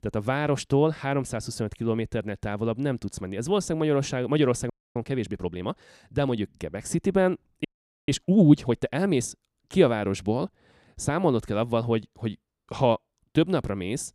tehát a várostól 325 km-nél távolabb nem tudsz menni. Ez valószínűleg Magyarországon, Magyarországon kevésbé probléma, de mondjuk Quebec City-ben, és úgy, hogy te elmész ki a városból, számolnod kell abban, hogy, hogy, ha több napra mész,